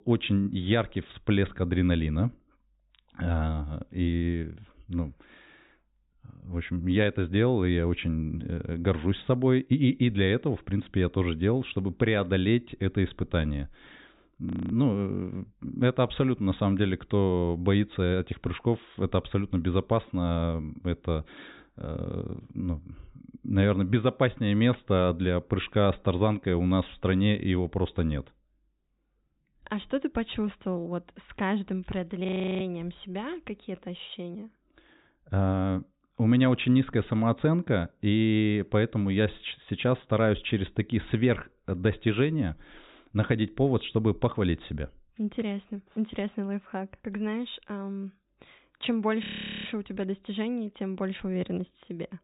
очень яркий всплеск адреналина. И, ну, в общем, я это сделал, и я очень горжусь собой. И для этого, в принципе, я тоже делал, чтобы преодолеть это испытание. Ну, это абсолютно, на самом деле, кто боится этих прыжков, это абсолютно безопасно. Это, э, ну, наверное, безопаснее место для прыжка с тарзанкой у нас в стране, и его просто нет. А что ты почувствовал вот с каждым преодолением себя, какие-то ощущения? А, у меня очень низкая самооценка, и поэтому я с- сейчас стараюсь через такие сверхдостижения... Находить повод, чтобы похвалить себя. Интересно, интересный лайфхак. Как знаешь, эм, чем больше у тебя достижений, тем больше уверенности в себе.